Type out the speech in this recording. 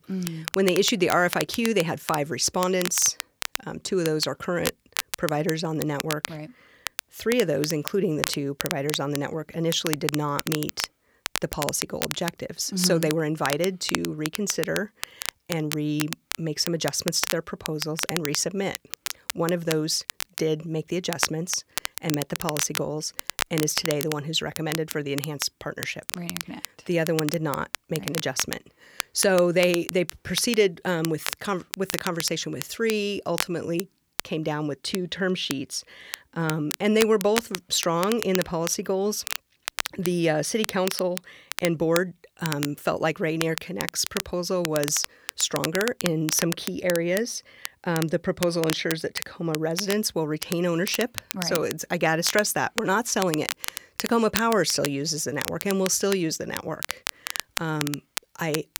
Mm. When they issued the RFIQ, they had five respondents. Um, two of those are current providers on the network. Right. Three of those, including the two providers on the network, initially did not meet the policy goal objectives. Mm-hmm. So they were invited to reconsider and re Make some adjustments to their proposals and resubmit. One of those did make the adjustments and met the policy goals, and is today the one who's recommended for the enhanced partnership. Rainier Connect. The other one did not make right. an adjustment, so they they proceeded um, with con- with the conversation with three. Ultimately, came down with two term sheets, um, and they were both strong in the policy goals. The uh, city council and board um, felt like Rainier Connect's proposal was. Stronger in some key areas. Um, the proposal ensures that Tacoma residents will retain ownership. Right. So it's, I got to stress that we're not selling it. Tacoma Power still uses the network and will still use the network. Um, I,